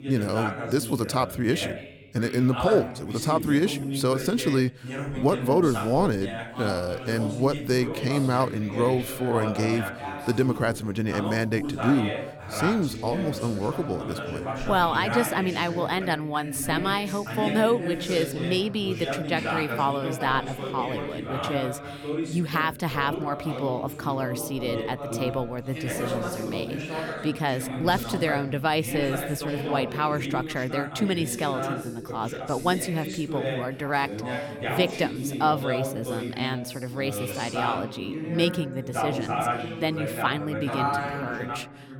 you know, this was a top three issue. And in the polls, it was a top three issue. So essentially, what voters wanted uh, and what they came out in droves for and gave the Democrats in Virginia a mandate to do seems almost unworkable at this point. Well I just I mean I will end on one semi hopeful note, which is maybe the trajectory follows that of Hollywood, which is you have to have more people of color seated at the table where the decisions are made. Because left to their own devices, the sort of white power structure, there are too many skeletons in the closet. But once you have people who are direct victims of racism and sort of racist ideology making the decisions, then you Finally, begin to purge